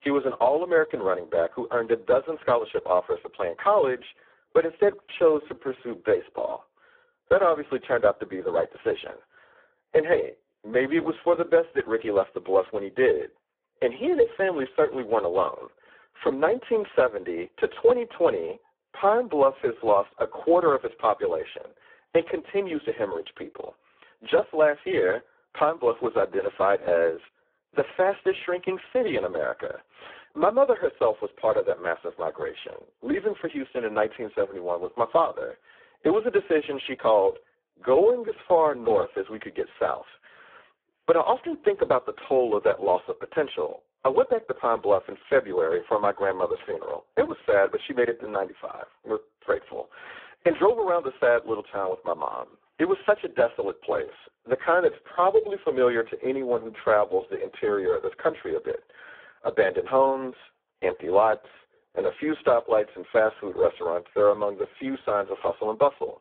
He was an all-American running back who earned a dozen scholarship offers to play in college, but instead chose to pursue baseball. That obviously turned out to be the right decision. And hey, maybe it was for the best that Ricky left the bluff when he did. And he and his family certainly weren't alone. From 1970 to 2020, Pine Bluff has lost a quarter of its population and continues to hemorrhage people. Just last year, Pine Bluff was identified as the fastest shrinking city in America. My mother herself was part of that massive migration, leaving for Houston in 1971 with my father. It was a decision she called going as far north as we could get south. But I often think about the toll of that loss of potential. I went back to Pine Bluff in February for my grandmother's funeral. It was sad, but she made it to 95. We're grateful. And drove around the sad little town with my mom. It was such a desolate place, the kind that's probably familiar to anyone who travels the interior of this country a bit. Abandoned homes, empty lots, and a few stoplights and fast food restaurants that are among the few signs of hustle and bustle.